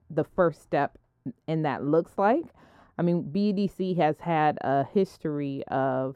the first step in that looks like. I mean, BEDC has had a history